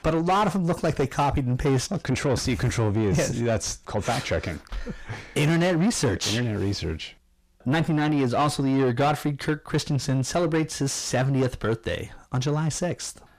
but a lot of them look like they copied and pasted. Well, control C, control V. is yes. that's called fact checking. Internet research. internet research. 1990 is also the year Gottfried Kirk Christensen celebrates his 70th birthday on July 6th.